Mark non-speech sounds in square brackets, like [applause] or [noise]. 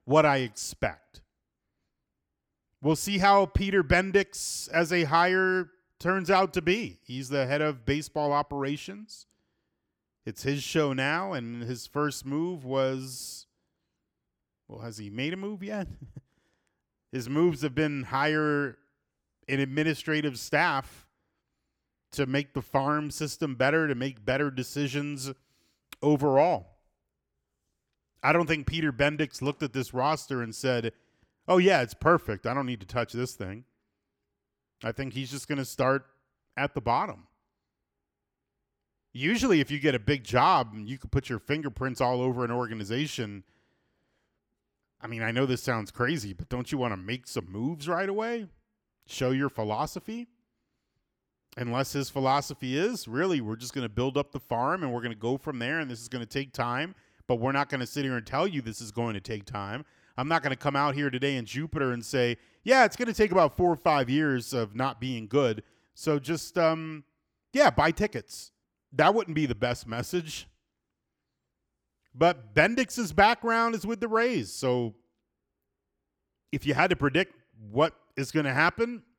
what I expect. We'll see how Peter Bendix as a hire turns out to be. He's the head of baseball operations, it's his show now, and his first move was well, has he made a move yet? [laughs] his moves have been hire an administrative staff to make the farm system better, to make better decisions overall. i don't think peter bendix looked at this roster and said, oh yeah, it's perfect. i don't need to touch this thing. i think he's just going to start at the bottom. usually if you get a big job, you can put your fingerprints all over an organization. I mean, I know this sounds crazy, but don't you want to make some moves right away? Show your philosophy. Unless his philosophy is really, we're just going to build up the farm and we're going to go from there. And this is going to take time, but we're not going to sit here and tell you this is going to take time. I'm not going to come out here today in Jupiter and say, yeah, it's going to take about four or five years of not being good. So just, um, yeah, buy tickets. That wouldn't be the best message. But Bendix's background is with the Rays. So if you had to predict what is going to happen,